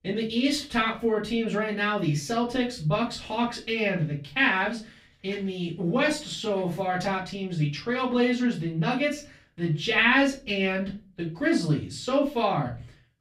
In the East, top four teams right now: the Celtics, Bucks, Hawks, and the Cavs. In the West, so far, top teams: the Trailblazers, the Nuggets, the Jazz, and the Grizzlies. So far,